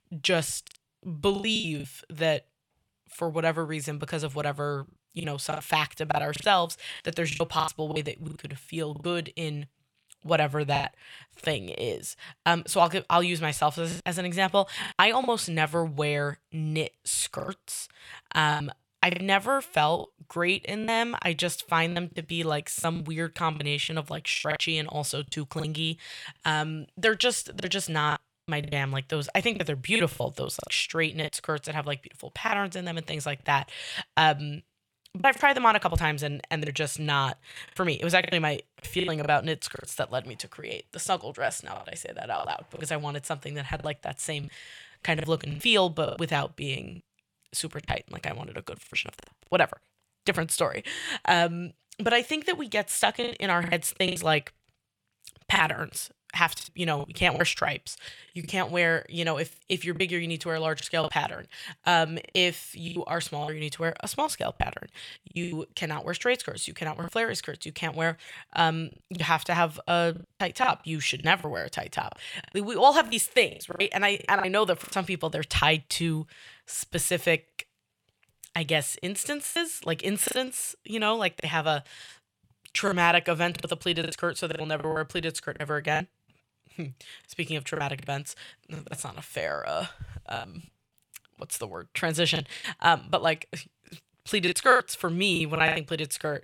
just believe that for whatever reason, because of whatever you know some fact about ourselves that there's no possible way that we could feel good in whatever that thing is. Um so I'll give, I'll use myself as, as an example. I almost never wear knit skirts. Um I've never felt great in them. I just find them to be like some weird combination of like stretchy and also too clingy. Um they're just they're just not my jam. Like those I think that they're beautiful those like straight knit skirts that have like beautiful patterns in them and things like that. Um, but I've tried them on a couple times, and, and they're just not for me. It was actually my feeling about knit skirts that led me to create the snuggle dress. Now that I say that out loud, because I wanted something that had like that same kind of look and feel, but without being super tight. Like I wanted a good version of that. But whatever, different story. Um, but I think that we get stuck in in our heads things like patterns have to you know you can't wear stripes you can't wear you know if if you're bigger you need to wear a large scale pattern um if you are smaller you need to wear a small scale pattern you cannot wear straight skirts you cannot wear flared skirts you can't wear um you have to have a tight top you should never wear a tight top we, we all have these things right and i and i know that for some people they're tied to specific i guess instances like incidents you know like they have a traumatic event with a pleated skirt so they will never wear a pleated skirt ever again Speaking of traumatic events, no, that's not a fair. Uh, um, what's the word? Transition, um, but like pleated skirts. For me, when I think pleated skirt,